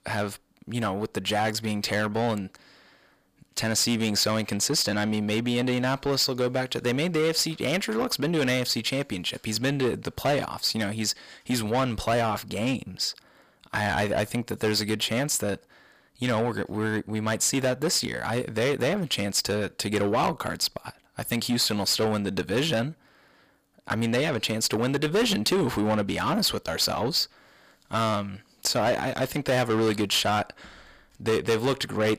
have, you know, with the Jags being terrible and Tennessee being so inconsistent. I mean maybe Indianapolis will go back to they made the AFC Andrew Luck's been to an AFC championship. He's been to the playoffs. You know, he's he's won playoff games. I, I, I think that there's a good chance that, you know, we're we we might see that this year. I they, they have a chance to to get a wild card spot. I think Houston will still win the division. I mean, they have a chance to win the division too, if we want to be honest with ourselves. Um, so I, I think they have a really good shot. They, they've looked great